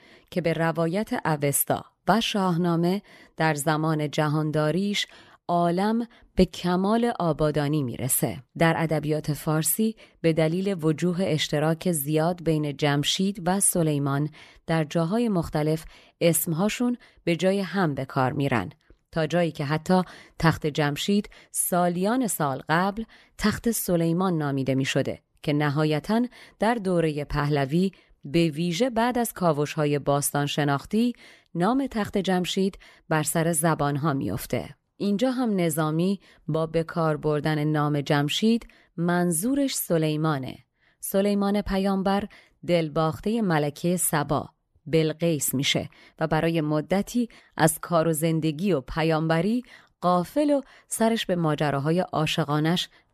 که به روایت اوستا و شاهنامه در زمان جهانداریش عالم به کمال آبادانی میرسه در ادبیات فارسی به دلیل وجوه اشتراک زیاد بین جمشید و سلیمان در جاهای مختلف اسمهاشون به جای هم به کار میرن تا جایی که حتی تخت جمشید سالیان سال قبل تخت سلیمان نامیده می شده که نهایتا در دوره پهلوی به ویژه بعد از کاوش های باستان شناختی نام تخت جمشید بر سر زبان ها می افته. اینجا هم نظامی با بکار بردن نام جمشید منظورش سلیمانه. سلیمان پیامبر دلباخته ملکه سبا بلقیس میشه و برای مدتی از کار و زندگی و پیامبری قافل و سرش به ماجراهای عاشقانش